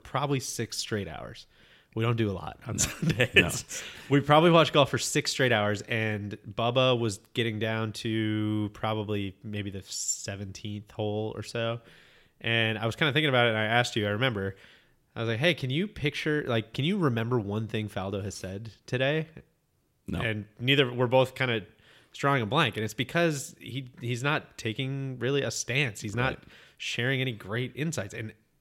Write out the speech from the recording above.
probably six straight hours. We don't do a lot on no, Sundays. No. We probably watched golf for six straight hours, and Bubba was getting down to probably maybe the seventeenth hole or so. And I was kind of thinking about it, and I asked you. I remember. I was like, "Hey, can you picture? Like, can you remember one thing Faldo has said today?" No, and neither we're both kind of drawing a blank, and it's because he he's not taking really a stance. He's right. not sharing any great insights and